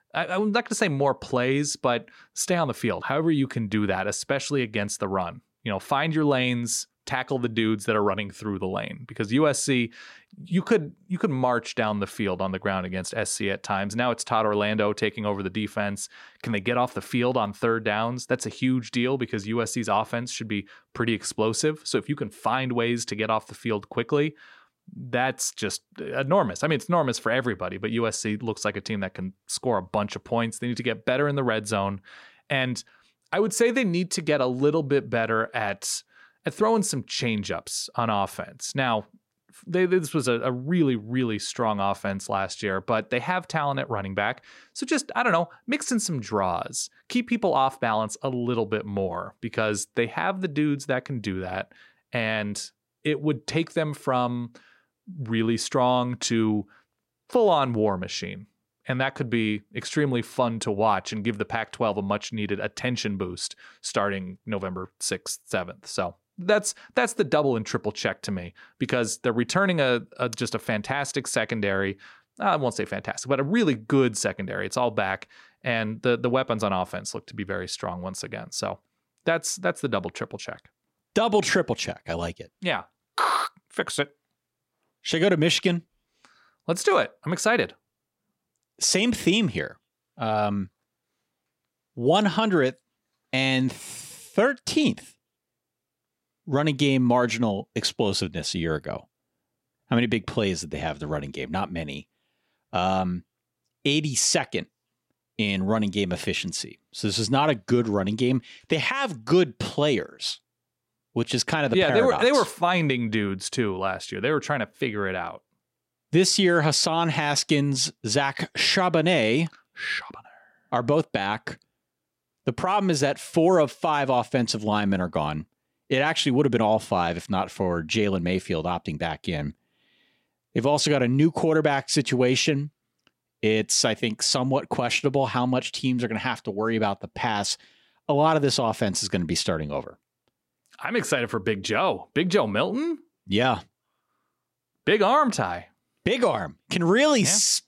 i'm not going to say more plays but stay on the field however you can do that especially against the run you know find your lanes tackle the dudes that are running through the lane because USC you could you could march down the field on the ground against SC at times. Now it's Todd Orlando taking over the defense. Can they get off the field on third downs? That's a huge deal because USC's offense should be pretty explosive. So if you can find ways to get off the field quickly, that's just enormous. I mean, it's enormous for everybody, but USC looks like a team that can score a bunch of points. They need to get better in the red zone. And I would say they need to get a little bit better at Throw in some change ups on offense. Now, they, this was a, a really, really strong offense last year, but they have talent at running back. So just I don't know, mix in some draws, keep people off balance a little bit more because they have the dudes that can do that, and it would take them from really strong to full on war machine, and that could be extremely fun to watch and give the Pac-12 a much needed attention boost starting November sixth, seventh. So. That's that's the double and triple check to me because they're returning a, a just a fantastic secondary. I won't say fantastic, but a really good secondary. It's all back, and the the weapons on offense look to be very strong once again. So that's that's the double triple check. Double triple check. I like it. Yeah, fix it. Should I go to Michigan? Let's do it. I'm excited. Same theme here. One hundred and thirteenth. Running game marginal explosiveness a year ago. How many big plays did they have the running game? Not many. Um, 82nd in running game efficiency. So this is not a good running game. They have good players, which is kind of the Yeah, they were, they were finding dudes too last year. They were trying to figure it out. This year, Hassan Haskins, Zach Chabonet, Chabonet. are both back. The problem is that four of five offensive linemen are gone. It actually would have been all five if not for Jalen Mayfield opting back in. They've also got a new quarterback situation. It's, I think, somewhat questionable how much teams are going to have to worry about the pass. A lot of this offense is going to be starting over. I'm excited for Big Joe. Big Joe Milton? Yeah. Big arm tie. Big arm. Can really yeah.